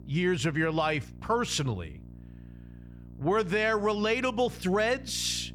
years of your life personally. Were there relatable threads